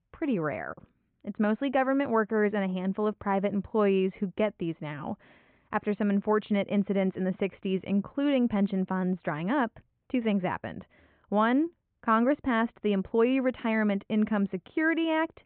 pretty rare it's mostly government workers and a handful of private employees who get these now. After some unfortunate incidents in the 60s, including pension funds drying up, two things happened. One, Congress passed the Employee Retirement Income Security Act,